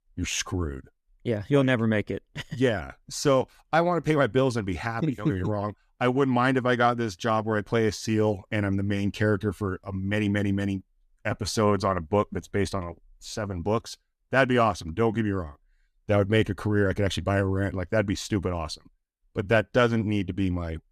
you're screwed. Yeah. You'll like, never make it. yeah. So I want to pay my bills and be happy. Don't get me wrong. I wouldn't mind if I got this job where I play a seal and I'm the main character for a many, many, many episodes on a book that's based on a, seven books. That'd be awesome. Don't get me wrong. That would make a career. I could actually buy a rent. Like, that'd be stupid awesome. But that doesn't need to be my